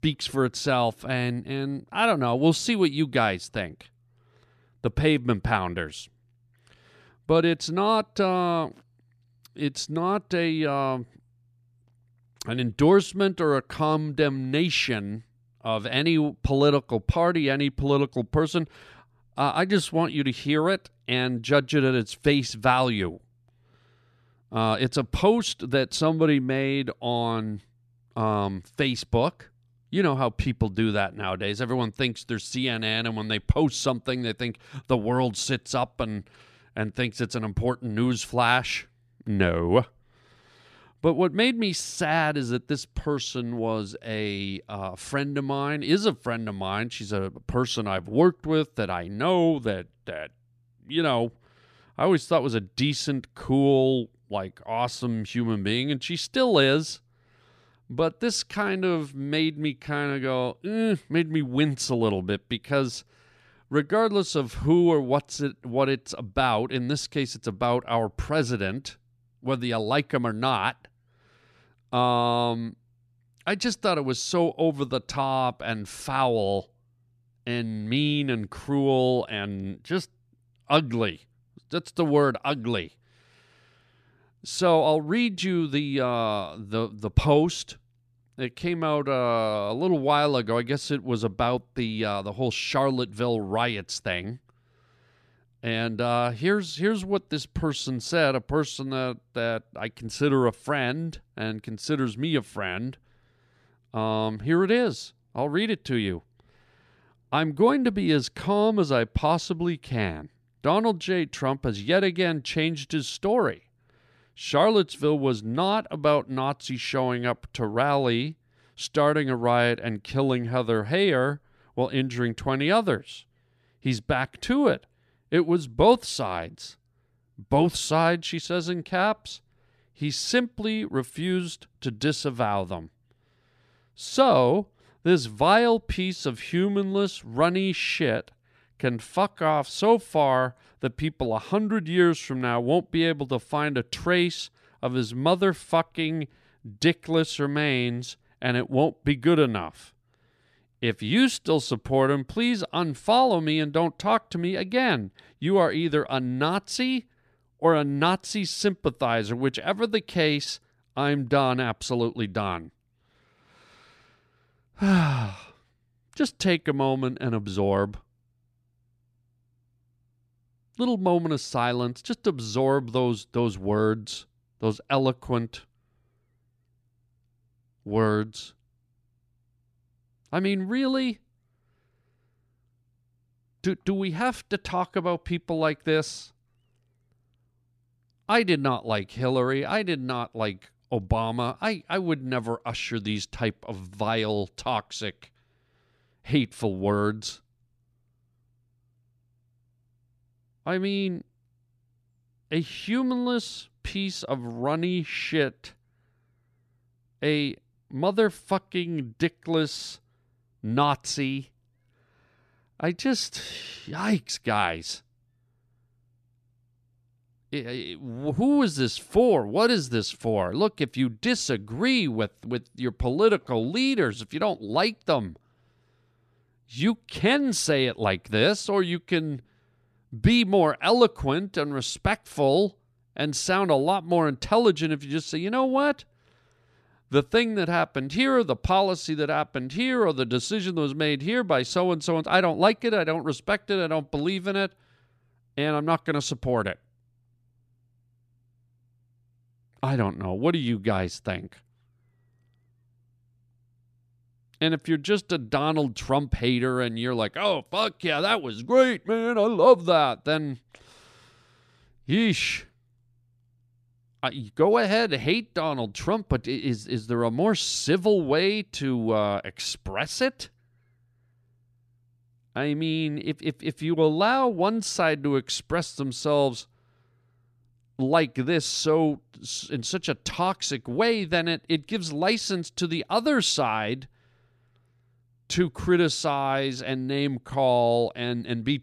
for itself. And, and I don't know. We'll see what you guys think. The pavement pounders, but it's not. Uh, it's not a. Uh, an endorsement or a condemnation of any political party, any political person, uh, i just want you to hear it and judge it at its face value. Uh, it's a post that somebody made on um, facebook. you know how people do that nowadays? everyone thinks they're cnn and when they post something, they think the world sits up and, and thinks it's an important news flash. no. But what made me sad is that this person was a uh, friend of mine, is a friend of mine. She's a, a person I've worked with, that I know, that, that, you know, I always thought was a decent, cool, like awesome human being. And she still is. But this kind of made me kind of go, eh, made me wince a little bit because regardless of who or what's it, what it's about, in this case, it's about our president, whether you like him or not. Um, I just thought it was so over the top and foul and mean and cruel and just ugly. That's the word ugly. So I'll read you the uh, the the post. It came out uh, a little while ago. I guess it was about the uh, the whole Charlottesville riots thing. And uh, here's, here's what this person said, a person that, that I consider a friend and considers me a friend. Um, here it is. I'll read it to you. I'm going to be as calm as I possibly can. Donald J. Trump has yet again changed his story. Charlottesville was not about Nazis showing up to rally, starting a riot, and killing Heather Heyer while injuring 20 others. He's back to it. It was both sides. Both sides, she says in caps. He simply refused to disavow them. So, this vile piece of humanless, runny shit can fuck off so far that people a hundred years from now won't be able to find a trace of his motherfucking dickless remains and it won't be good enough. If you still support him, please unfollow me and don't talk to me again. You are either a Nazi or a Nazi sympathizer. Whichever the case, I'm done. Absolutely done. Just take a moment and absorb. Little moment of silence. Just absorb those those words. Those eloquent words i mean, really, do, do we have to talk about people like this? i did not like hillary. i did not like obama. I, I would never usher these type of vile, toxic, hateful words. i mean, a humanless piece of runny shit. a motherfucking dickless nazi i just yikes guys it, it, who is this for what is this for look if you disagree with with your political leaders if you don't like them you can say it like this or you can be more eloquent and respectful and sound a lot more intelligent if you just say you know what the thing that happened here, the policy that happened here, or the decision that was made here by so and so, I don't like it. I don't respect it. I don't believe in it. And I'm not going to support it. I don't know. What do you guys think? And if you're just a Donald Trump hater and you're like, oh, fuck yeah, that was great, man. I love that. Then yeesh. Uh, go ahead hate Donald Trump but is is there a more civil way to uh, express it? I mean if, if if you allow one side to express themselves like this so, so in such a toxic way then it, it gives license to the other side to criticize and name call and, and be